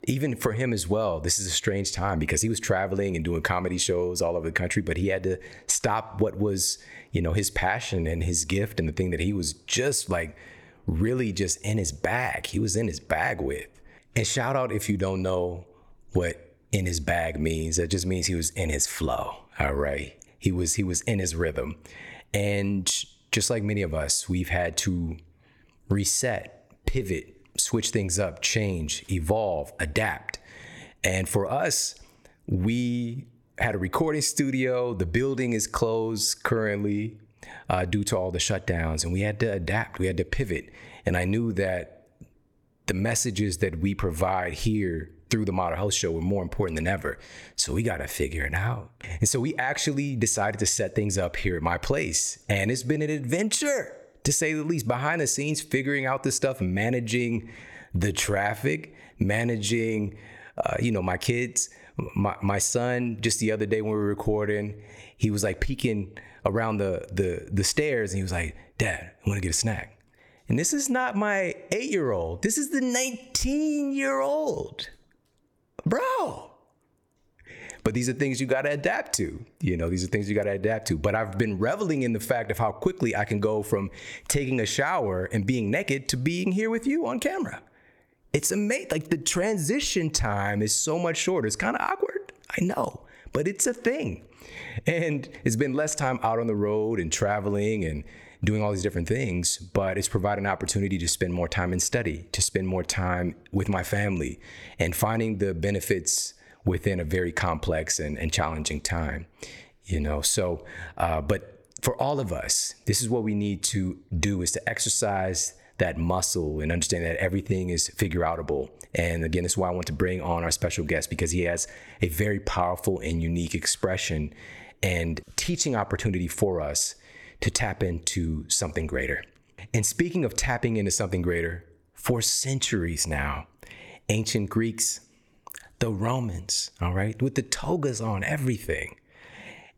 even for him as well this is a strange time because he was traveling and doing comedy shows all over the country but he had to stop what was you know his passion and his gift and the thing that he was just like really just in his bag he was in his bag with and shout out if you don't know what in his bag means that just means he was in his flow all right he was he was in his rhythm and just like many of us, we've had to reset, pivot, switch things up, change, evolve, adapt. And for us, we had a recording studio. The building is closed currently uh, due to all the shutdowns, and we had to adapt. We had to pivot. And I knew that the messages that we provide here through the Model Health Show were more important than ever. So we got to figure it out and so we actually decided to set things up here at my place and it's been an adventure to say the least behind the scenes figuring out this stuff managing the traffic managing uh, you know my kids my, my son just the other day when we were recording he was like peeking around the the, the stairs and he was like dad i want to get a snack and this is not my eight-year-old this is the 19-year-old bro but these are things you gotta adapt to. You know, these are things you gotta adapt to. But I've been reveling in the fact of how quickly I can go from taking a shower and being naked to being here with you on camera. It's amazing. Like the transition time is so much shorter. It's kind of awkward. I know, but it's a thing. And it's been less time out on the road and traveling and doing all these different things, but it's provided an opportunity to spend more time in study, to spend more time with my family and finding the benefits within a very complex and, and challenging time. You know, so uh, but for all of us, this is what we need to do is to exercise that muscle and understand that everything is figure outable. And again, this is why I want to bring on our special guest because he has a very powerful and unique expression and teaching opportunity for us to tap into something greater. And speaking of tapping into something greater, for centuries now, ancient Greeks The Romans, all right, with the togas on everything.